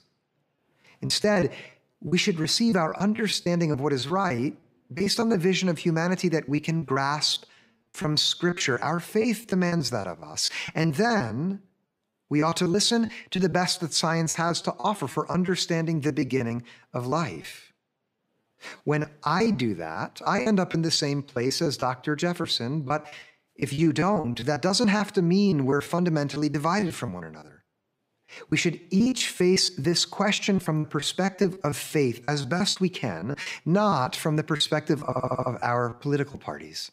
Instead, we should receive our understanding of what is right based on the vision of humanity that we can grasp from Scripture. Our faith demands that of us. And then, we ought to listen to the best that science has to offer for understanding the beginning of life. When I do that, I end up in the same place as Dr. Jefferson, but if you don't, that doesn't have to mean we're fundamentally divided from one another. We should each face this question from the perspective of faith as best we can, not from the perspective of our political parties.